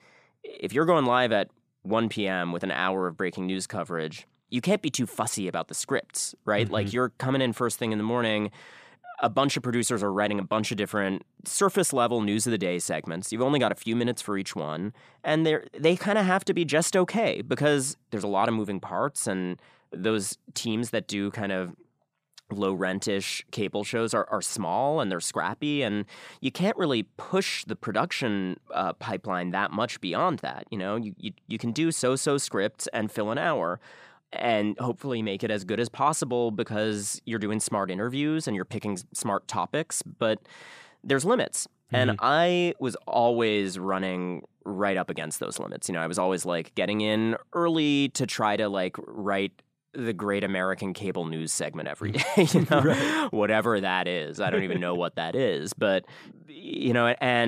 if you're going live at 1pm with an hour of breaking news coverage, you can't be too fussy about the scripts, right? Mm-hmm. Like you're coming in first thing in the morning, a bunch of producers are writing a bunch of different surface level news of the day segments. You've only got a few minutes for each one, and they're, they they kind of have to be just okay because there's a lot of moving parts and those teams that do kind of low rent ish cable shows are, are small and they're scrappy and you can't really push the production uh, pipeline that much beyond that you know you, you, you can do so-so scripts and fill an hour and hopefully make it as good as possible because you're doing smart interviews and you're picking smart topics but there's limits mm-hmm. and I was always running right up against those limits you know I was always like getting in early to try to like write the great American cable news segment every day, you know? Right. Whatever that is. I don't even know what that is. But you know,